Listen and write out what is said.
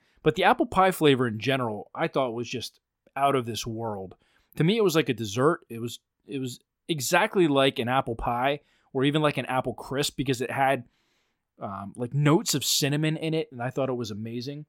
But the apple pie flavor in general, I thought was just out of this world. To me, it was like a dessert. It was it was exactly like an apple pie or even like an apple crisp because it had um, like notes of cinnamon in it and i thought it was amazing